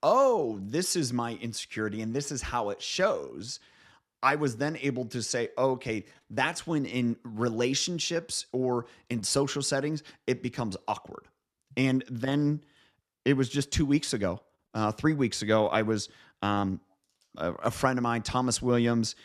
oh, this is my insecurity and this is how it shows, I was then able to say, okay, that's when in relationships or in social settings, it becomes awkward. And then it was just two weeks ago, uh, three weeks ago, I was. a friend of mine, Thomas Williams.